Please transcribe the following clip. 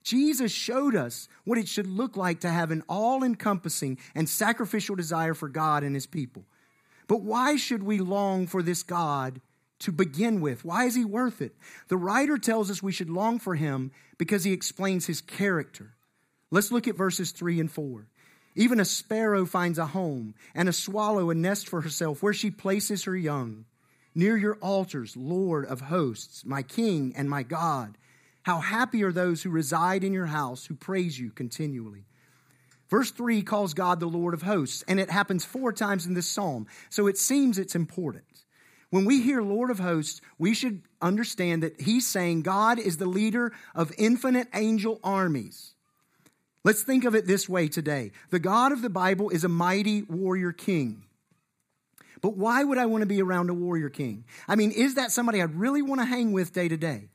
Jesus showed us what it should look like to have an all encompassing and sacrificial desire for God and His people. But why should we long for this God to begin with? Why is He worth it? The writer tells us we should long for Him because He explains His character. Let's look at verses 3 and 4. Even a sparrow finds a home, and a swallow a nest for herself where she places her young. Near your altars, Lord of hosts, my King and my God. How happy are those who reside in your house who praise you continually? Verse 3 calls God the Lord of hosts, and it happens four times in this psalm. So it seems it's important. When we hear Lord of hosts, we should understand that he's saying God is the leader of infinite angel armies. Let's think of it this way today The God of the Bible is a mighty warrior king. But why would I want to be around a warrior king? I mean, is that somebody I'd really want to hang with day to day?